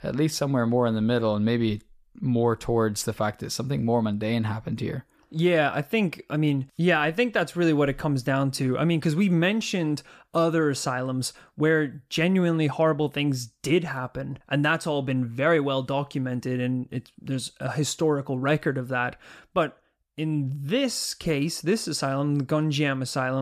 at least somewhere more in the middle and maybe more towards the fact that something more mundane happened here yeah i think i mean yeah i think that's really what it comes down to i mean because we mentioned other asylums where genuinely horrible things did happen and that's all been very well documented and it, there's a historical record of that but in this case this asylum the gun jam